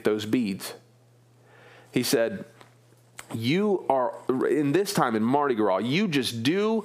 those beads he said you are in this time in Mardi Gras, you just do